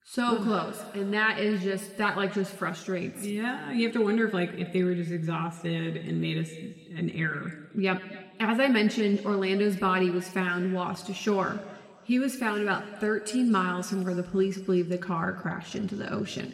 so close and that is just that like just frustrates yeah you have to wonder if like if they were just exhausted and made us an error yep as I mentioned, Orlando's body was found washed ashore. He was found about 13 miles from where the police believe the car crashed into the ocean.